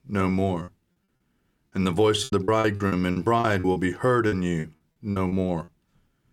no more. And the voice of the bridegroom and bride will be heard in you no more.